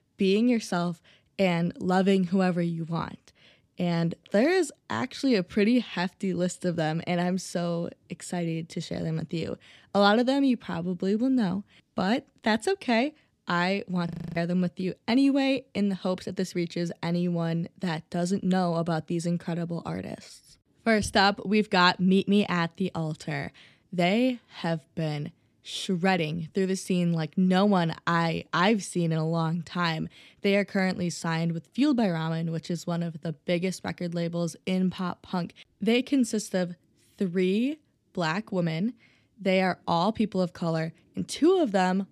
being yourself. And loving whoever you want. And there is actually a pretty hefty list of them, and I'm so excited to share them with you. A lot of them you probably will know, but that's okay. I want share them with you anyway, in the hopes that this reaches anyone that doesn't know about these incredible artists. First up, we've got Meet Me at the Altar. They have been shredding through the scene like no one I I've seen in a long time. They are currently signed with Fuel by Ramen, which is one of the biggest record labels in pop punk. They consist of three black women. They are all people of color and two of them